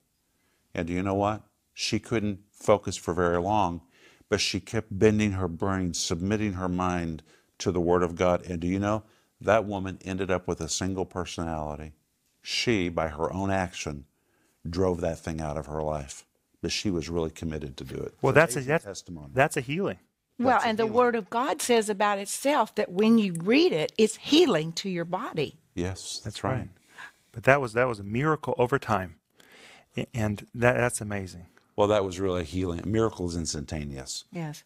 And do you know what? She couldn't focus for very long, but she kept bending her brain, submitting her mind to the Word of God. And do you know that woman ended up with a single personality? She, by her own action drove that thing out of her life but she was really committed to do it so well that's a that's testimony that's a healing that's well a and healing. the word of God says about itself that when you read it it's healing to your body yes that's, that's right. right but that was that was a miracle over time and that that's amazing well that was really a healing Miracles instantaneous yes